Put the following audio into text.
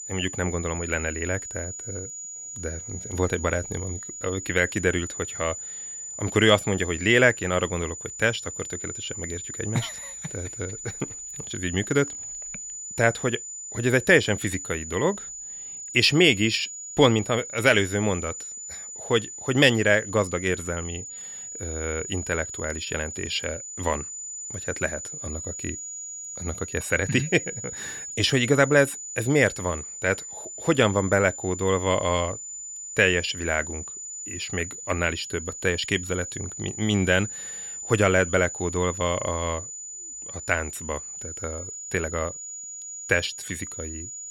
én mondjuk nem gondolom, hogy lenne lélek, tehát, de volt egy barátnőm, amikor, akivel kiderült, hogyha amikor ő azt mondja, hogy lélek, én arra gondolok, hogy test, akkor tökéletesen megértjük egymást. Tehát, ez így működött. Tehát, hogy, hogy ez egy teljesen fizikai dolog, és mégis pont, mint az előző mondat, hogy, hogy mennyire gazdag érzelmi intellektuális jelentése van, vagy hát lehet annak, aki annak aki ezt szereti. és hogy igazából ez, ez miért van? Tehát hogyan van belekódolva a teljes világunk, és még annál is több a teljes képzeletünk, minden, hogyan lehet belekódolva a, a táncba, tehát a, tényleg a test fizikai